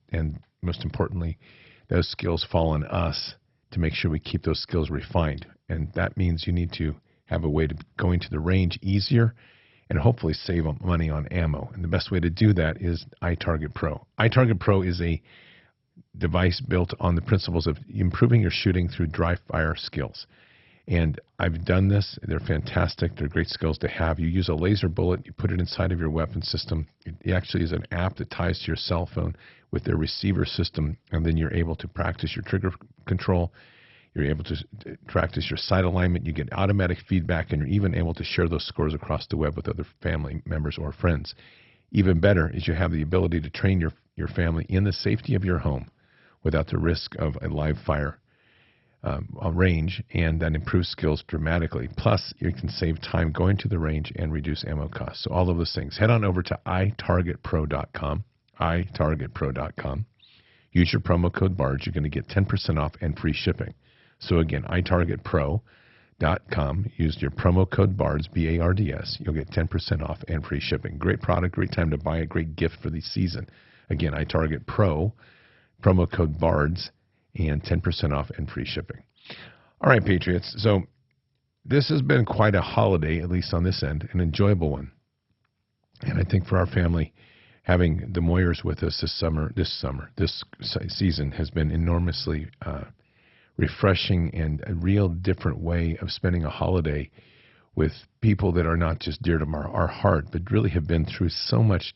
and most importantly, those skills fall on us to make sure we keep those skills refined and that means you need to have a way to go into the range easier and hopefully save money on ammo. And the best way to do that is iTarget Pro. iTarget Pro is a device built on the principles of improving your shooting through dry fire skills. And I've done this, they're fantastic. They're great skills to have. You use a laser bullet, you put it inside of your weapon system. It actually is an app that ties to your cell phone with their receiver system, and then you're able to practice your trigger control. You're able to practice your sight alignment. You get automatic feedback, and you're even able to share those scores across the web with other family members or friends. Even better is you have the ability to train your, your family in the safety of your home without the risk of a live fire um, range, and that improves skills dramatically. Plus, you can save time going to the range and reduce ammo costs. So all of those things. Head on over to itargetpro.com, itargetpro.com. Use your promo code BARGE. You're going to get 10% off and free shipping. So again, itargetpro.com. Use your promo code BARDS, B-A-R-D-S. You'll get 10% off and free shipping. Great product, great time to buy, a great gift for the season. Again, Pro, promo code BARDS, and 10% off and free shipping. All right, Patriots. So this has been quite a holiday, at least on this end, an enjoyable one. And I think for our family, having the Moyers with us this summer, this, summer, this season has been enormously... Uh, refreshing and a real different way of spending a holiday with people that are not just dear to our heart but really have been through so much